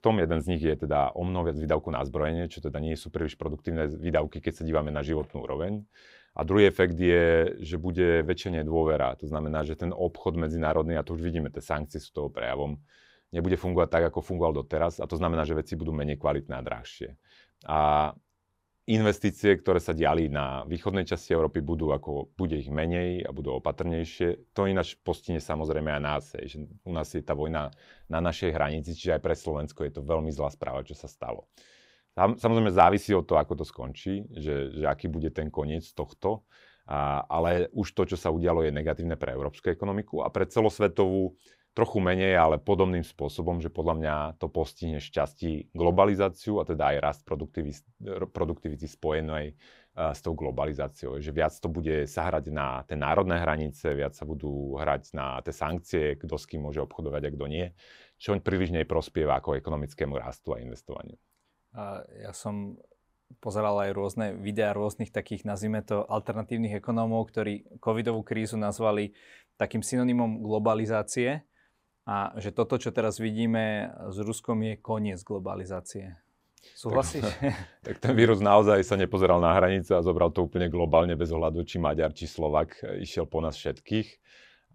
Jeden z nich je teda o mnoho viac výdavku na zbrojenie, čo teda nie sú príliš produktívne výdavky, keď sa dívame na životnú úroveň. A druhý efekt je, že bude väčšenie dôvera. To znamená, že ten obchod medzinárodný, a to už vidíme, tie sankcie sú toho prejavom, nebude fungovať tak, ako fungoval doteraz. A to znamená, že veci budú menej kvalitné a drahšie a investície, ktoré sa diali na východnej časti Európy, budú ako, bude ich menej a budú opatrnejšie. To ináč postine samozrejme aj nás. Aj, že u nás je tá vojna na našej hranici, čiže aj pre Slovensko je to veľmi zlá správa, čo sa stalo. samozrejme závisí od toho, ako to skončí, že, že aký bude ten koniec tohto. A, ale už to, čo sa udialo, je negatívne pre európsku ekonomiku a pre celosvetovú trochu menej, ale podobným spôsobom, že podľa mňa to postihne šťastí globalizáciu a teda aj rast produktivity spojenej s tou globalizáciou, že viac to bude sa hrať na tie národné hranice, viac sa budú hrať na tie sankcie, kto s kým môže obchodovať a kto nie, čo on príliš neprospieva prospieva ako ekonomickému rastu a investovaniu. A ja som pozeral aj rôzne videá rôznych takých, nazvime to, alternatívnych ekonómov, ktorí covidovú krízu nazvali takým synonymom globalizácie, a že toto, čo teraz vidíme s Ruskom, je koniec globalizácie. Súhlasíš? Tak, tak ten vírus naozaj sa nepozeral na hranice a zobral to úplne globálne, bez ohľadu, či Maďar či Slovak išiel po nás všetkých.